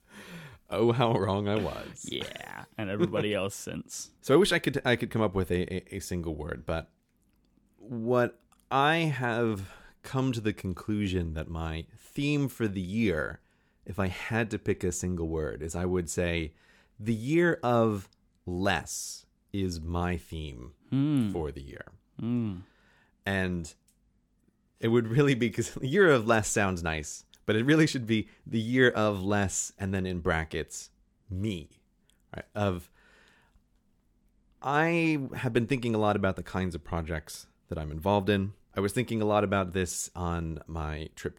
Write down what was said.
oh how wrong i was yeah and everybody else since so i wish i could i could come up with a, a single word but what i have come to the conclusion that my theme for the year if i had to pick a single word is i would say the year of less is my theme mm. for the year mm. and it would really be because the year of less sounds nice but it really should be the year of less and then in brackets me right? of i have been thinking a lot about the kinds of projects that i'm involved in i was thinking a lot about this on my trip